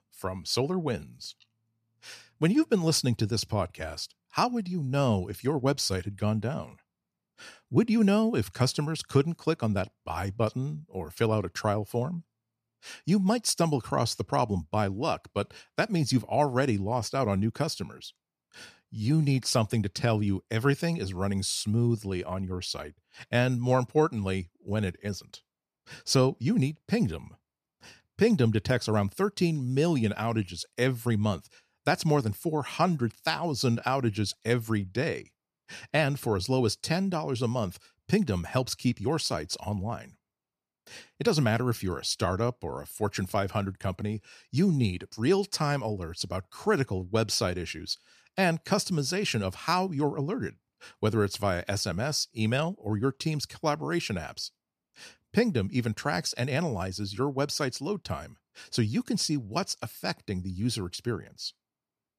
from SolarWinds. When you've been listening to this podcast, how would you know if your website had gone down? Would you know if customers couldn't click on that buy button or fill out a trial form? You might stumble across the problem by luck, but that means you've already lost out on new customers. You need something to tell you everything is running smoothly on your site, and more importantly, when it isn't. So you need Pingdom. Pingdom detects around 13 million outages every month. That's more than 400,000 outages every day. And for as low as $10 a month, Pingdom helps keep your sites online. It doesn't matter if you're a startup or a Fortune 500 company, you need real time alerts about critical website issues and customization of how you're alerted, whether it's via SMS, email, or your team's collaboration apps. Pingdom even tracks and analyzes your website's load time so you can see what's affecting the user experience.